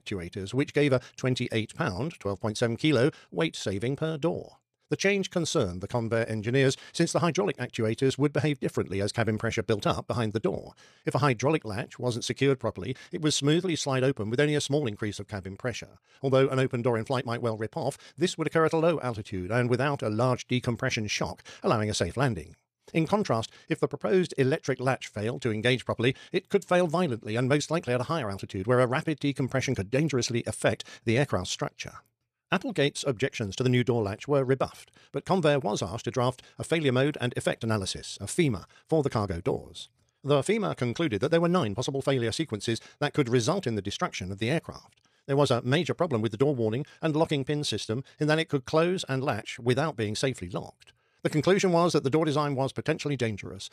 which gave a 28-pound, 12.7 kilo, weight saving per door the change concerned the conveyor engineers since the hydraulic actuators would behave differently as cabin pressure built up behind the door if a hydraulic latch wasn't secured properly it would smoothly slide open with only a small increase of cabin pressure Although an open door in flight might well rip off, this would occur at a low altitude and without a large decompression shock, allowing a safe landing. In contrast, if the proposed electric latch failed to engage properly, it could fail violently and most likely at a higher altitude, where a rapid decompression could dangerously affect the aircraft's structure. Applegate's objections to the new door latch were rebuffed, but Convair was asked to draft a failure mode and effect analysis, a FEMA, for the cargo doors. The FEMA concluded that there were nine possible failure sequences that could result in the destruction of the aircraft. There was a major problem with the door warning and locking pin system in that it could close and latch without being safely locked. The conclusion was that the door design was potentially dangerous